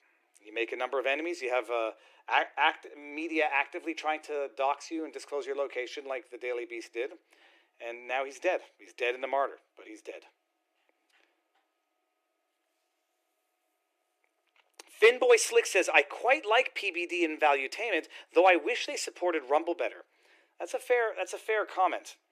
you make a number of enemies you have uh, act, media actively trying to dox you and disclose your location like the Daily Beast did and now he's dead he's dead in the martyr but he's dead Finboy Slick says, I quite like PBD and valuetainment, though I wish they supported Rumble better. That's a fair, that's a fair comment.